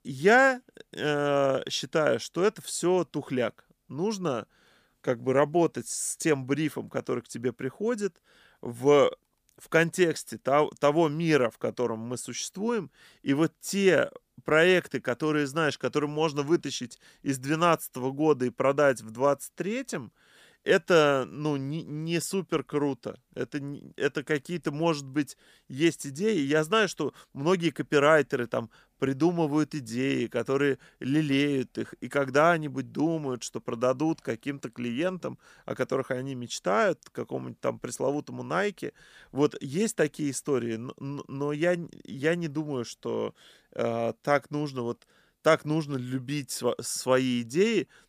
я а, считаю, что это все тухляк. Нужно как бы работать с тем брифом, который к тебе приходит в в контексте того мира, в котором мы существуем, и вот те проекты, которые, знаешь, которые можно вытащить из 2012 года и продать в 2023. Это ну, не, не супер круто. Это, это какие-то, может быть, есть идеи. Я знаю, что многие копирайтеры там придумывают идеи, которые лелеют их, и когда-нибудь думают, что продадут каким-то клиентам, о которых они мечтают, какому-нибудь там пресловутому Найке. Вот есть такие истории, но, но я, я не думаю, что э, так нужно вот. Так нужно любить свои идеи,